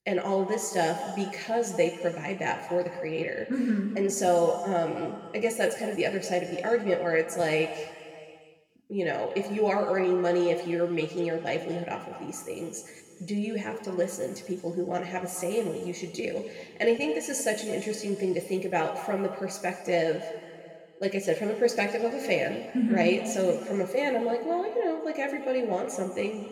and all this stuff because they provide that for the creator mm-hmm. and so um i guess that's kind of the other side of the argument where it's like you know if you are earning money if you're making your livelihood off of these things do you have to listen to people who want to have a say in what you should do and i think this is such an interesting thing to think about from the perspective like i said from the perspective of a fan mm-hmm. right so from a fan i'm like well you know like everybody wants something